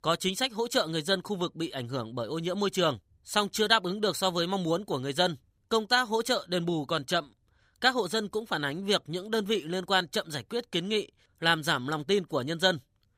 có chính sách hỗ trợ người dân khu vực bị ảnh hưởng bởi ô nhiễm môi trường, song chưa đáp ứng được so với mong muốn của người dân. Công tác hỗ trợ đền bù còn chậm. Các hộ dân cũng phản ánh việc những đơn vị liên quan chậm giải quyết kiến nghị, làm giảm lòng tin của nhân dân